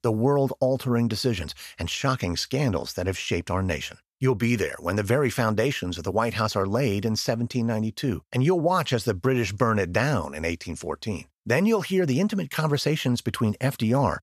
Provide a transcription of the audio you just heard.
the world altering decisions, and shocking scandals that have shaped our nation. You'll be there when the very foundations of the White House are laid in seventeen ninety two, and you'll watch as the British burn it down in eighteen fourteen. Then you'll hear the intimate conversations between FDR